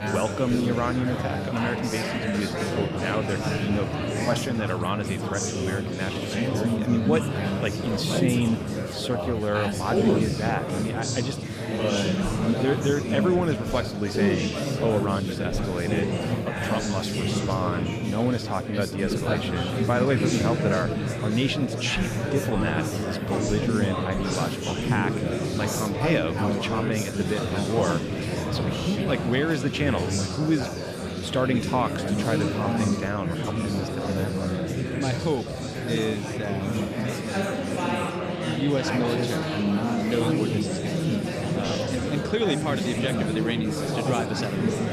welcome the Iranian attack on American bases because, quote, now there can be no question that Iran is a threat to American national security. I mean, what like insane circular logic is that? I mean, I, I just. There, there. Everyone is reflexively saying, "Oh, Iran just escalated. Trump must respond." No one is talking about de-escalation. And by the way, it doesn't help that our our nation's chief diplomat is this belligerent, ideological hack, Mike Pompeo, who is chomping at the bit for war. So, like who, like, where is the channel? Like who is starting talks to try to calm things down or help end this diplomatically? My hope is that. You know the U.S. military uh, knows where this is going to go, um, and and clearly part of the objective of the Iranians is to drive us out of